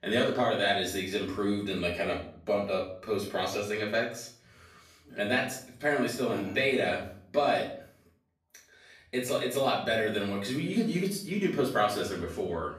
And the other part of that is these improved and like kind of bumped up post processing effects. And that's apparently still in beta, but it's it's a lot better than what because you could, you could you do post processing before,